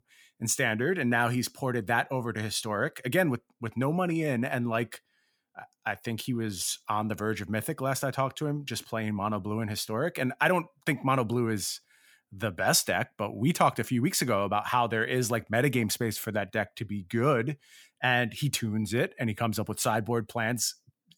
And standard, and now he's ported that over to Historic. Again, with with no money in, and like I think he was on the verge of mythic last I talked to him, just playing mono blue and historic. And I don't think mono blue is the best deck, but we talked a few weeks ago about how there is like metagame space for that deck to be good. And he tunes it and he comes up with sideboard plans